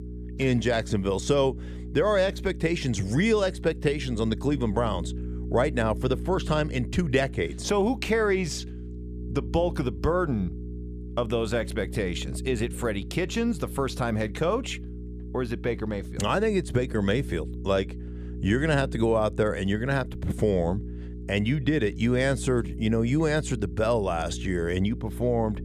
in Jacksonville. So, there are expectations, real expectations on the Cleveland Browns right now for the first time in two decades. So, who carries the bulk of the burden of those expectations? Is it Freddie Kitchens, the first-time head coach, or is it Baker Mayfield? I think it's Baker Mayfield. Like, you're going to have to go out there and you're going to have to perform and you did it. You answered, you know, you answered the bell last year and you performed